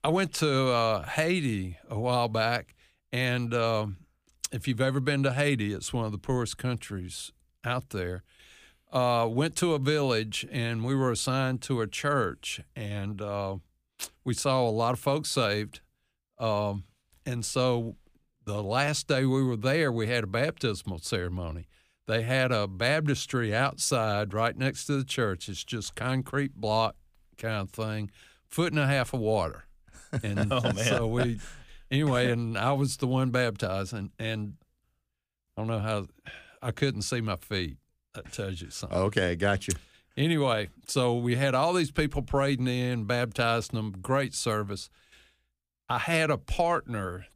I went to uh, Haiti a while back, and uh, if you've ever been to Haiti, it's one of the poorest countries out there. Uh, went to a village, and we were assigned to a church, and uh, we saw a lot of folks saved um And so, the last day we were there, we had a baptismal ceremony. They had a baptistry outside, right next to the church. It's just concrete block kind of thing, foot and a half of water. And oh, so we, anyway. And I was the one baptizing, and I don't know how, I couldn't see my feet. That tells you something. Okay, got you. Anyway, so we had all these people praying in, baptizing them. Great service. I had a partner